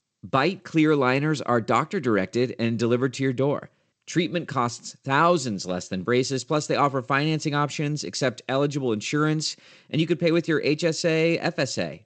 Bite clear liners are doctor directed and delivered to your door. Treatment costs thousands less than braces, plus, they offer financing options, accept eligible insurance, and you could pay with your HSA, FSA.